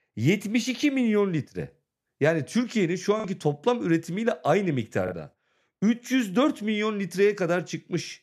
72 milyon litre. Yani Türkiye'nin şu anki toplam üretimiyle aynı miktarda 304 milyon litreye kadar çıkmış